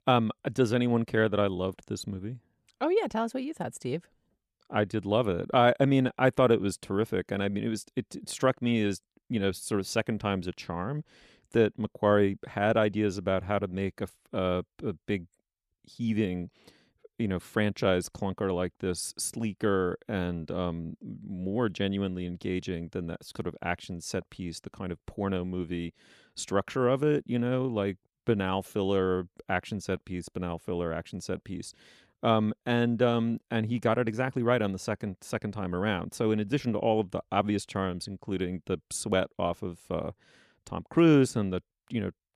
um does anyone care that i loved this movie oh yeah tell us what you thought steve i did love it i i mean i thought it was terrific and i mean it was it, it struck me as you know sort of second times a charm that Macquarie had ideas about how to make a, a, a big heaving, you know, franchise clunker like this sleeker and um, more genuinely engaging than that sort of action set piece, the kind of porno movie structure of it, you know, like banal filler action set piece, banal filler action set piece, um, and um, and he got it exactly right on the second second time around. So in addition to all of the obvious charms, including the sweat off of. Uh, Tom Cruise and the you know